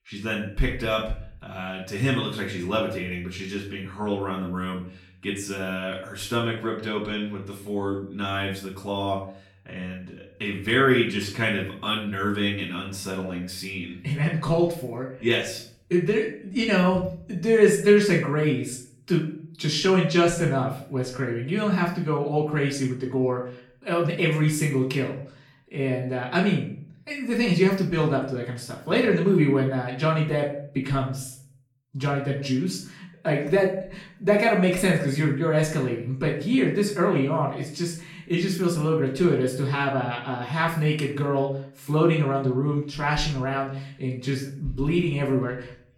she's then picked up. Uh, to him it looks like she's levitating but she's just being hurled around the room gets uh, her stomach ripped open with the four knives the claw and a very just kind of unnerving and unsettling scene and uncalled for yes there you know there is there is a grace to just showing just enough west craven you don't have to go all crazy with the gore on every single kill and uh, i mean the thing is you have to build up to that kind of stuff later yeah. in the movie when uh, johnny depp becomes johnny depp juice like that that kind of makes sense because you're you're escalating but here this early on it's just it just feels a little gratuitous to have a, a half naked girl floating around the room trashing around and just bleeding everywhere